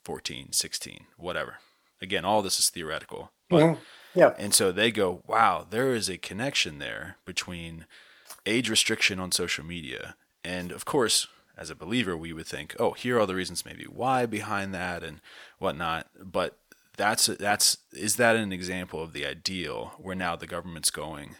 14, 16, whatever. Again, all this is theoretical, but, mm-hmm. yeah, and so they go, "Wow, there is a connection there between age restriction on social media, and of course, as a believer, we would think, "Oh, here are all the reasons, maybe why behind that and whatnot, but that's, that's is that an example of the ideal where now the government's going?